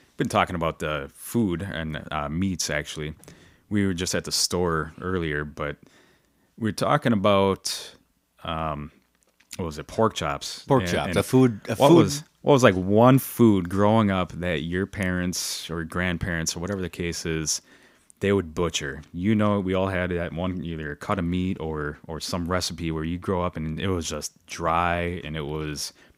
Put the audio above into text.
been talking about the food and uh, meats. Actually, we were just at the store earlier, but we we're talking about um, what was it? Pork chops. Pork and, chops. the food. A what food. Was, what was like one food growing up that your parents or grandparents or whatever the case is. They would butcher. You know, we all had that one either cut of meat or or some recipe where you grow up and it was just dry and it was